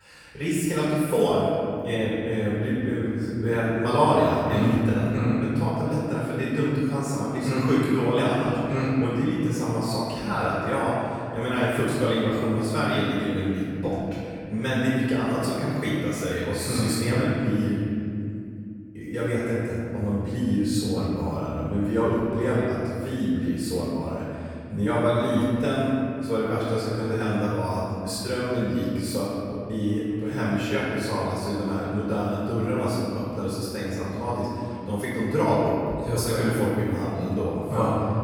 risken att du får är, är, är, är, är malaria är mm. liten, mm. men ta tabletterna för det är dumt att chansa, man blir så mm. sjukt dålig annars. Mm. Och det är lite samma sak här, att ja, jag menar en fullskalig invasion av Sverige ligger ju en bit bort. Men det är mycket annat som kan skita sig och mm. systemen blir, jag vet inte om de blir sårbarare, men jag upplever att vi blir sårbarare. När jag var liten, så var det värsta som kunde hända var att strömmen gick så att på, i, på Hemköp i Sala så i de här moderna dörrarna som öppnades och stängdes automatiskt, de fick de dra upp. Just och Sen right. kunde folk gå in och handla ändå. För ah.